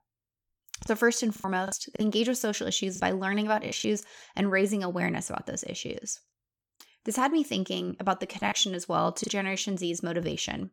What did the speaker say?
So, first and foremost, they engage with social issues by learning about issues and raising awareness about those issues. This had me thinking about the connection as well to Generation Z's motivation.